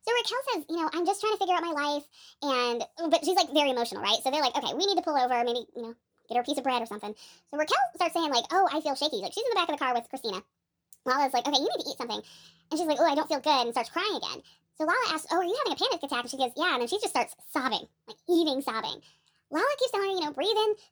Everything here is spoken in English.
So Raquel says, you know, I'm just trying to figure out my life. And but she's like very emotional, right? So they're like, okay, we need to pull over, maybe, you know. Get her a piece of bread or something. So Raquel starts saying, like, oh, I feel shaky. Like, she's in the back of the car with Christina. Lala's like, okay, you need to eat something. And she's like, oh, I don't feel good and starts crying again. So Lala asks, oh, are you having a panic attack? And she goes, yeah. And then she just starts sobbing, like heaving sobbing. Lala keeps telling her, you know, breathe in